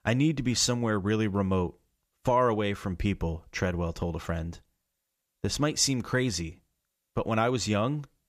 I need to be somewhere really remote, far away from people, Treadwell told a friend. This might seem crazy, but when I was young,